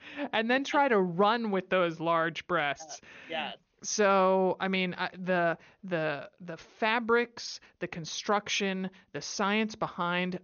and then try to run with those large breasts. Yes. Yeah. Yeah. So, I mean, the, the, the fabrics, the construction, the science behind